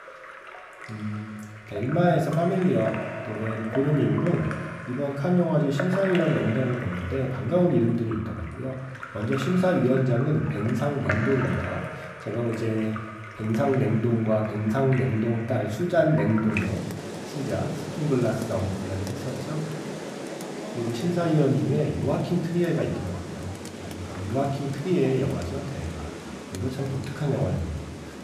음, 델마에서 파밀리어 노래를 고른 이유는 이번 칸 영화제 심사위원 명단을 보는데 반가운 이름들이 있더라고요. 먼저 심사위원장은 뱅상냉동입니다. 제가 어제 뱅상냉동과 뱅상냉동 딸 수잔 냉동의 신작 스프링 블라썸 이야기 했었죠. 그리고 심사위원 중에 요아킴 트리에가 있더라고요. 음, 바로 요아킴 트리에의 영화죠. 델마. 이거 참 독특한 영화였는데.